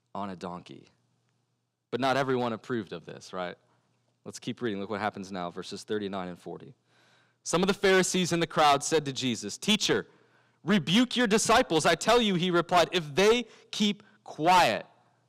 on a donkey. But not everyone approved of this, right? Let's keep reading. Look what happens now, verses 39 and 40. Some of the Pharisees in the crowd said to Jesus, Teacher, Rebuke your disciples. I tell you, he replied, if they keep quiet,